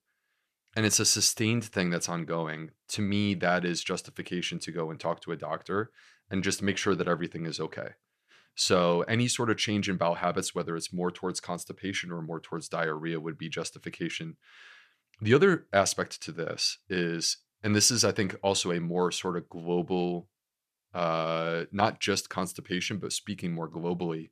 and it's a sustained thing that's ongoing, to me that is justification to go and talk to a doctor and just make sure that everything is okay. So any sort of change in bowel habits, whether it's more towards constipation or more towards diarrhea, would be justification. The other aspect to this is. And this is, I think, also a more sort of global, uh, not just constipation, but speaking more globally.